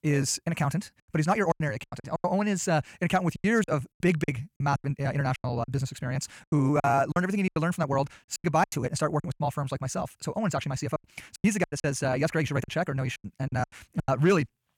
is an accountant but he's not your ordinary accountant o- o- owen is uh, an accountant with years of big big massive in- uh, international uh, business experience who uh, learned everything he needed to learn from that world say goodbye to it and start working with small firms like myself so owen's actually my cfo so he's the guy that says uh, yes greg you should write that check or no you shouldn't and uh, uh, really